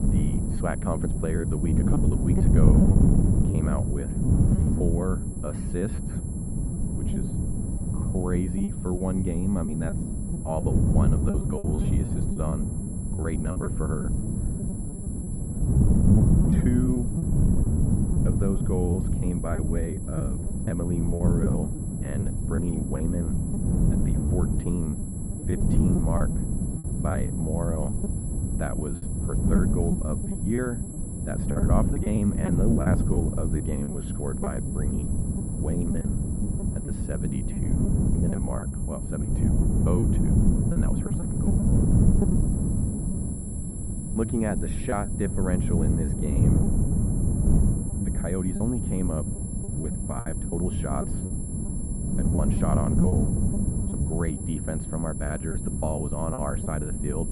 the SWAT Conference player of the week a couple of weeks ago, came out with 4 assists, which is crazy for one game. I mean, that's all but one of those goals she assisted on. Great number for her. Two of those goals came by way of Emily Morrill and Brittany Wayman at the 14 15 mark by Morrill. That was her third goal of the year that started off the game. And the last goal of the game was scored by Brittany Wayman at the 72 minute mark. Well, 72 02. And that was her second goal. Looking at the shot differential in this game, the Coyotes only came up with five total shots and one shot on goal. So great defense from our Badgers. The ball was on our side of the field